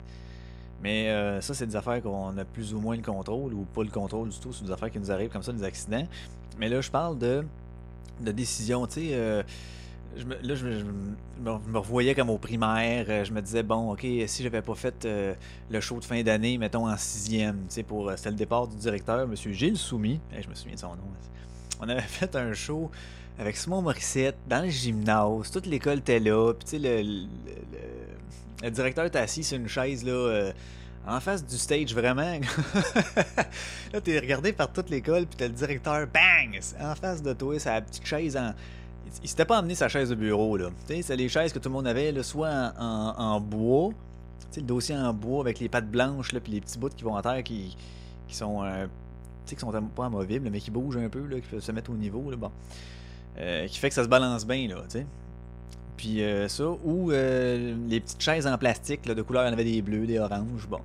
Mais euh, ça, c'est des affaires qu'on a plus ou moins le contrôle ou pas le contrôle du tout. C'est des affaires qui nous arrivent comme ça, des accidents. Mais là, je parle de, de décision. Tu sais, euh, là, je me, je, me, je me revoyais comme aux primaire. Je me disais, bon, OK, si j'avais pas fait euh, le show de fin d'année, mettons en sixième, pour, c'était le départ du directeur, M. Gilles Soumis. Hey, je me souviens de son nom. On avait fait un show avec Simon Morissette dans le gymnase, toute l'école était là, puis le, le, le, le directeur était assis sur une chaise là euh, en face du stage vraiment. là tu es regardé par toute l'école, puis tu le directeur bang en face de toi, et sa petite chaise en il, il s'était pas amené sa chaise de bureau là. c'est les chaises que tout le monde avait, là, soit en, en, en bois, c'est le dossier en bois avec les pattes blanches là, puis les petits bouts qui vont en terre qui qui sont euh, qui sont am- pas amovibles, mais qui bougent un peu, là, qui peuvent se mettre au niveau, là, bon. Euh, qui fait que ça se balance bien, là, t'sais. Puis euh, ça, ou euh, les petites chaises en plastique là, de couleur, il y en avait des bleus, des oranges, bon.